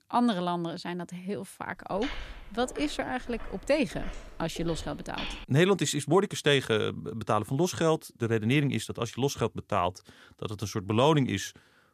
Andere landen zijn dat heel vaak ook. Wat is er eigenlijk op tegen als je losgeld betaalt? Nederland is, is eens tegen het betalen van losgeld. De redenering is dat als je losgeld betaalt, dat het een soort beloning is.